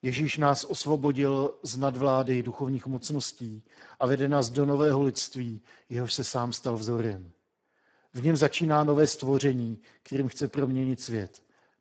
Ježíš nás osvobodil z nadvlády duchovních mocností a vede nás do nového lidství, jehož se sám stal vzorem. V něm začíná nové stvoření, kterým chce proměnit svět